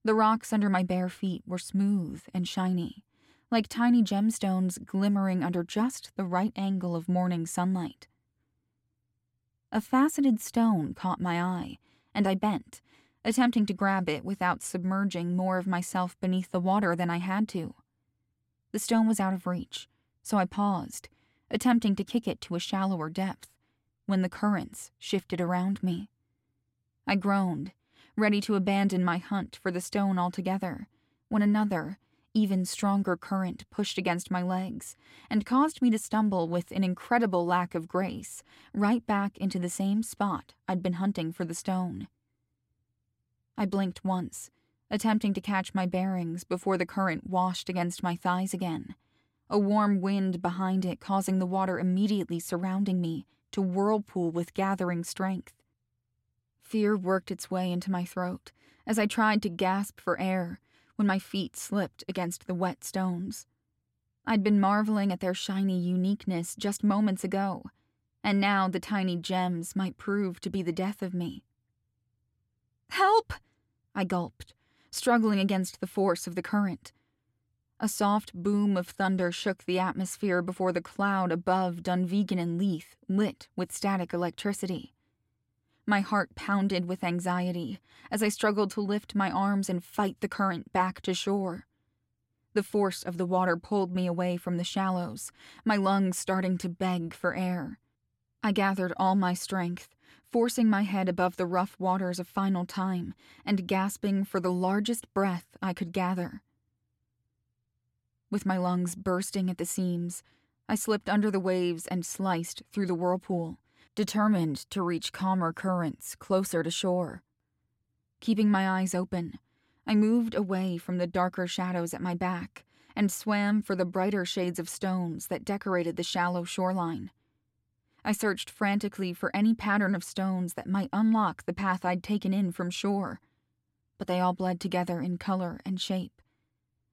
The rocks under my bare feet were smooth and shiny, like tiny gemstones glimmering under just the right angle of morning sunlight. A faceted stone caught my eye, and I bent. Attempting to grab it without submerging more of myself beneath the water than I had to. The stone was out of reach, so I paused, attempting to kick it to a shallower depth, when the currents shifted around me. I groaned, ready to abandon my hunt for the stone altogether, when another, even stronger current pushed against my legs and caused me to stumble with an incredible lack of grace right back into the same spot I'd been hunting for the stone. I blinked once, attempting to catch my bearings before the current washed against my thighs again, a warm wind behind it causing the water immediately surrounding me to whirlpool with gathering strength. Fear worked its way into my throat as I tried to gasp for air when my feet slipped against the wet stones. I'd been marveling at their shiny uniqueness just moments ago, and now the tiny gems might prove to be the death of me. Help! I gulped, struggling against the force of the current. A soft boom of thunder shook the atmosphere before the cloud above Dunvegan and Leith lit with static electricity. My heart pounded with anxiety as I struggled to lift my arms and fight the current back to shore. The force of the water pulled me away from the shallows, my lungs starting to beg for air. I gathered all my strength, forcing my head above the rough waters of final time and gasping for the largest breath I could gather. With my lungs bursting at the seams, I slipped under the waves and sliced through the whirlpool, determined to reach calmer currents closer to shore. Keeping my eyes open, I moved away from the darker shadows at my back and swam for the brighter shades of stones that decorated the shallow shoreline. I searched frantically for any pattern of stones that might unlock the path I'd taken in from shore, but they all bled together in color and shape.